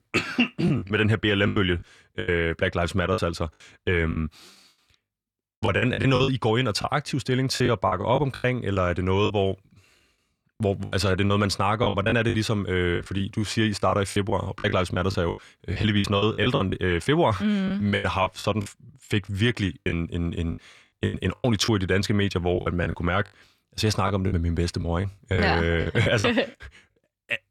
med den her BLM-bølge, øh, Black Lives Matter. Altså, øh, hvordan er det noget, I går ind og tager aktiv stilling til og bakker op omkring, eller er det noget, hvor. Hvor, altså er det noget, man snakker om? Hvordan er det ligesom, øh, fordi du siger, at I starter i februar, og Black Lives Matter så er jo heldigvis noget ældre end øh, februar, mm-hmm. men har sådan fik virkelig en, en, en, en ordentlig tur i de danske medier, hvor at man kunne mærke, altså jeg snakker om det med min bedste mor, ikke? Ja. Øh, altså,